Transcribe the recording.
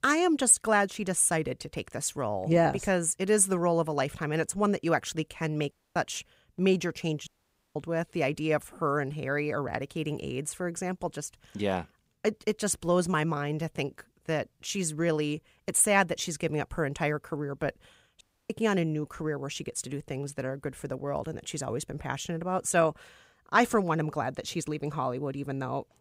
I am just glad she decided to take this role. Yeah, because it is the role of a lifetime, and it's one that you actually can make such major changes world with. The idea of her and Harry eradicating AIDS, for example, just yeah, it it just blows my mind to think that she's really. It's sad that she's giving up her entire career, but. taking on a new career where she gets to do things that are good for the world and that she's always been passionate about. So I for one am glad that she's leaving Hollywood even though